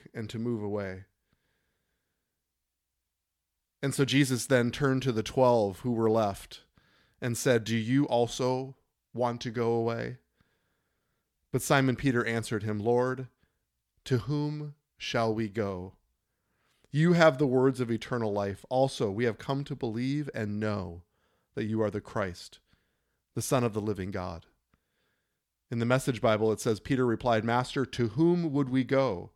and to move away and so Jesus then turned to the 12 who were left and said, Do you also want to go away? But Simon Peter answered him, Lord, to whom shall we go? You have the words of eternal life. Also, we have come to believe and know that you are the Christ, the Son of the living God. In the message Bible, it says, Peter replied, Master, to whom would we go?